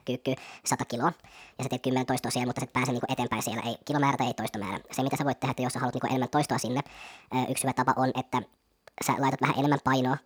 100 kiloa, ja sä teet kymmenen toistoa siellä, mutta sä et pääse niin kuin eteenpäin siellä, ei kilomäärä tai ei toistomäärä. Se, mitä sä voit tehdä, että jos sä haluat niin kuin enemmän toistoa sinne, yksi hyvä tapa on, että Sä laitat vähän enemmän painoa